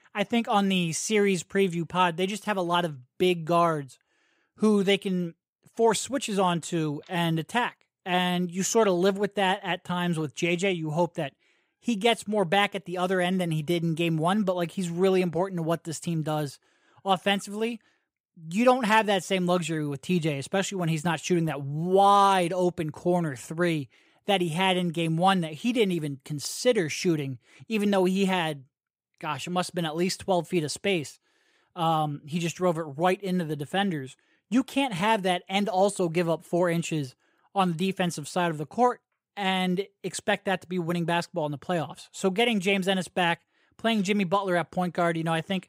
I think on the series preview pod, they just have a lot of big guards who they can force switches onto and attack. And you sort of live with that at times with JJ. You hope that he gets more back at the other end than he did in game one, but like he's really important to what this team does offensively. You don't have that same luxury with TJ, especially when he's not shooting that wide open corner three that he had in game one that he didn't even consider shooting, even though he had. Gosh, it must have been at least twelve feet of space. Um, he just drove it right into the defenders. You can't have that and also give up four inches on the defensive side of the court and expect that to be winning basketball in the playoffs. So getting James Ennis back, playing Jimmy Butler at point guard. You know, I think